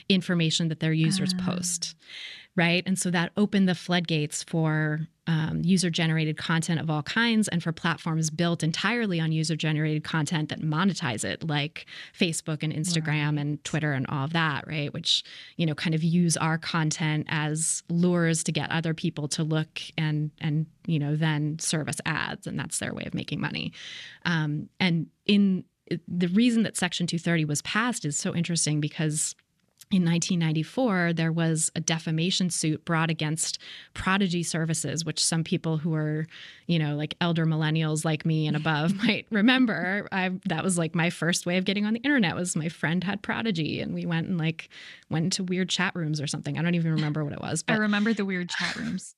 information that their users uh. post Right, and so that opened the floodgates for um, user-generated content of all kinds, and for platforms built entirely on user-generated content that monetize it, like Facebook and Instagram right. and Twitter and all of that, right? Which, you know, kind of use our content as lures to get other people to look, and and you know, then serve us ads, and that's their way of making money. Um, and in the reason that Section 230 was passed is so interesting because in 1994 there was a defamation suit brought against prodigy services which some people who are you know like elder millennials like me and above might remember I've, that was like my first way of getting on the internet was my friend had prodigy and we went and like went into weird chat rooms or something i don't even remember what it was but i remember the weird chat rooms